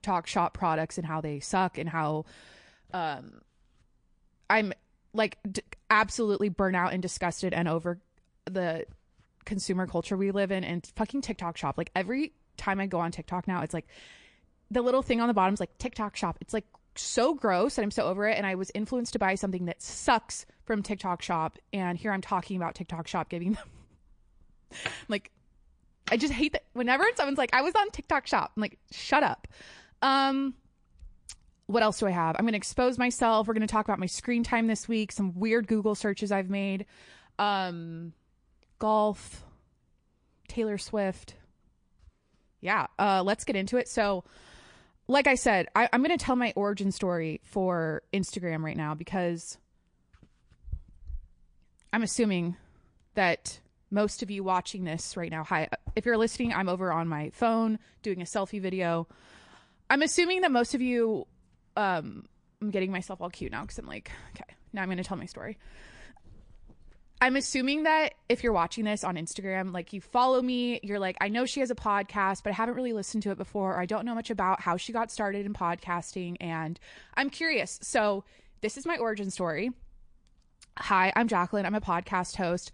shop products and how they suck, and how um, I'm like di- absolutely burnt out and disgusted and over the consumer culture we live in and fucking TikTok shop. Like every time I go on TikTok now, it's like the little thing on the bottom is like TikTok shop. It's like so gross and I'm so over it. And I was influenced to buy something that sucks from TikTok shop. And here I'm talking about TikTok shop giving them like. I just hate that whenever someone's like, I was on TikTok shop. I'm like, shut up. Um, what else do I have? I'm going to expose myself. We're going to talk about my screen time this week, some weird Google searches I've made, um, golf, Taylor Swift. Yeah, uh, let's get into it. So, like I said, I, I'm going to tell my origin story for Instagram right now because I'm assuming that. Most of you watching this right now, hi. If you're listening, I'm over on my phone doing a selfie video. I'm assuming that most of you, um, I'm getting myself all cute now because I'm like, okay, now I'm going to tell my story. I'm assuming that if you're watching this on Instagram, like you follow me, you're like, I know she has a podcast, but I haven't really listened to it before. Or I don't know much about how she got started in podcasting. And I'm curious. So this is my origin story. Hi, I'm Jacqueline, I'm a podcast host.